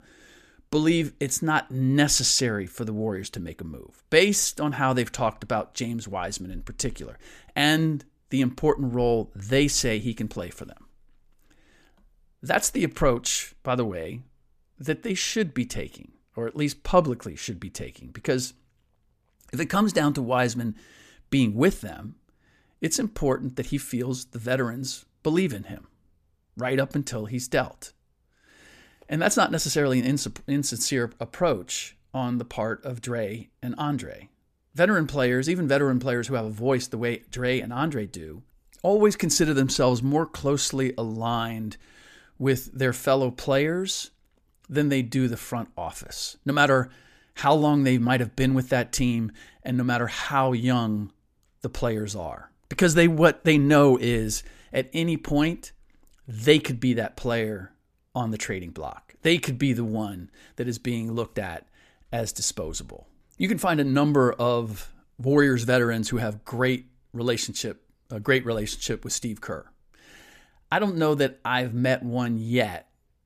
Believe it's not necessary for the Warriors to make a move, based on how they've talked about James Wiseman in particular, and the important role they say he can play for them. That's the approach, by the way, that they should be taking, or at least publicly should be taking, because if it comes down to Wiseman being with them, it's important that he feels the veterans believe in him right up until he's dealt. And that's not necessarily an insip- insincere approach on the part of Dre and Andre, veteran players, even veteran players who have a voice the way Dre and Andre do, always consider themselves more closely aligned with their fellow players than they do the front office. No matter how long they might have been with that team, and no matter how young the players are, because they what they know is at any point they could be that player on the trading block. They could be the one that is being looked at as disposable. You can find a number of Warriors veterans who have great relationship a great relationship with Steve Kerr. I don't know that I've met one yet